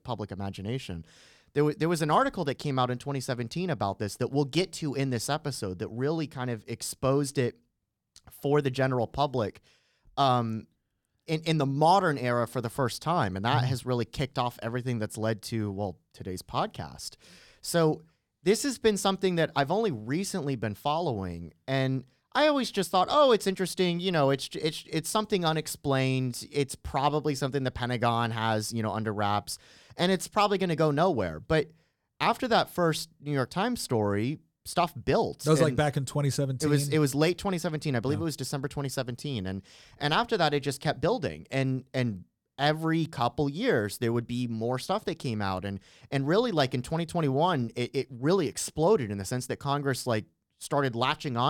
public imagination. There, w- there was an article that came out in 2017 about this that we'll get to in this episode that really kind of exposed it for the general public um, in-, in the modern era for the first time. And that has really kicked off everything that's led to, well, today's podcast. So, this has been something that I've only recently been following and I always just thought, "Oh, it's interesting, you know, it's it's it's something unexplained. It's probably something the Pentagon has, you know, under wraps, and it's probably going to go nowhere." But after that first New York Times story, stuff built. That was like back in 2017. It was it was late 2017. I believe yeah. it was December 2017. And and after that, it just kept building and and every couple years there would be more stuff that came out and and really like in 2021 it, it really exploded in the sense that congress like started latching